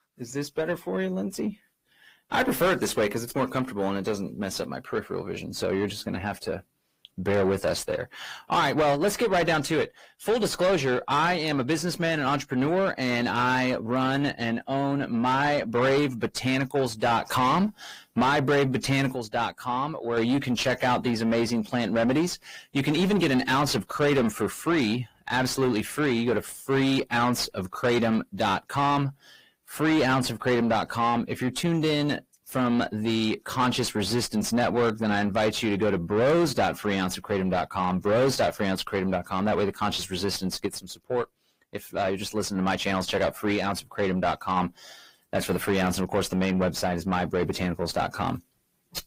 Is this better for you, Lindsay? I prefer it this way because it's more comfortable and it doesn't mess up my peripheral vision. So you're just going to have to bear with us there. All right. Well, let's get right down to it. Full disclosure I am a businessman and entrepreneur, and I run and own mybravebotanicals.com. Mybravebotanicals.com, where you can check out these amazing plant remedies. You can even get an ounce of kratom for free, absolutely free. You go to freeounceofkratom.com. FreeOunceOfKratom.com. If you're tuned in from the Conscious Resistance Network, then I invite you to go to Bros.FreeOunceOfKratom.com. Bros.FreeOunceOfKratom.com. That way the Conscious Resistance gets some support. If uh, you're just listening to my channels, check out FreeOunceOfKratom.com. That's for the free ounce. And of course, the main website is MyBrayBotanicals.com.